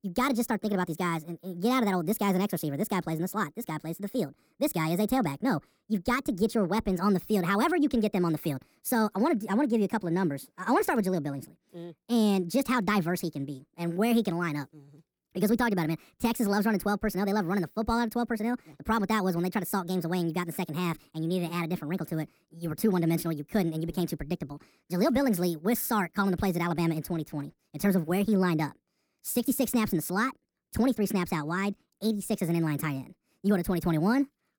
you got to just start thinking about these guys and, and get out of that old this guy's an X receiver this guy plays in the slot this guy plays to the field this guy is a tailback no you've got to get your weapons on the field however you can get them on the field so i want to i want to give you a couple of numbers i want to start with jaleel billingsley mm. and just how diverse he can be and where he can line up mm-hmm. because we talked about it man texas loves running 12 personnel they love running the football out of 12 personnel yeah. the problem with that was when they tried to salt games away and you got in the second half and you needed to add a different wrinkle to it you were too one-dimensional you couldn't and you became too predictable jaleel billingsley with sark calling the plays at alabama in 2020 in terms of where he lined up, 66 snaps in the slot, 23 snaps out wide, 86 as an inline tight end. You go to 2021,